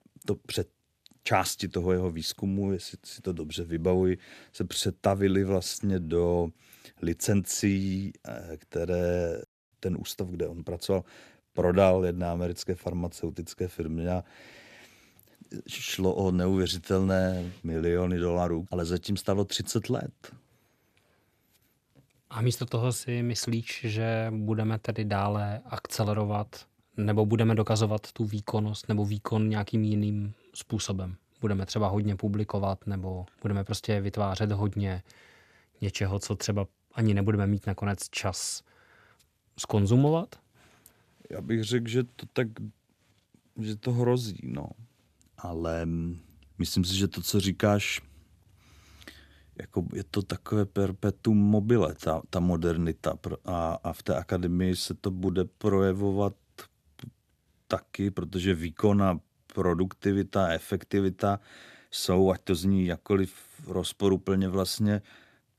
to před Části toho jeho výzkumu, jestli si to dobře vybavuji, se přetavili vlastně do licencí, které ten ústav, kde on pracoval, prodal jedné americké farmaceutické firmě. Šlo o neuvěřitelné miliony dolarů, ale zatím stalo 30 let. A místo toho si myslíš, že budeme tedy dále akcelerovat nebo budeme dokazovat tu výkonnost nebo výkon nějakým jiným? způsobem. Budeme třeba hodně publikovat nebo budeme prostě vytvářet hodně něčeho, co třeba ani nebudeme mít nakonec čas skonzumovat. Já bych řekl, že to tak že to hrozí, no. Ale myslím si, že to, co říkáš, jako je to takové perpetuum mobile ta, ta modernita a a v té akademii se to bude projevovat taky, protože výkon a produktivita, efektivita jsou, ať to zní jakkoliv rozporuplně vlastně,